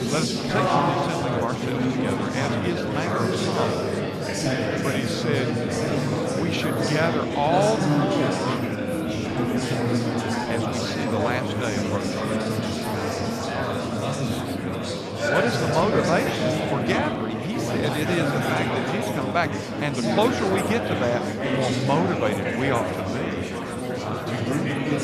let us forsake not the assembling of ourselves together as is the manner of some but he said we should gather all the more as we see the last day approaching what is the motivation for gathering? He said it is the fact that Jesus is coming back. And the closer we get to that, the more motivated we ought to be uh, together.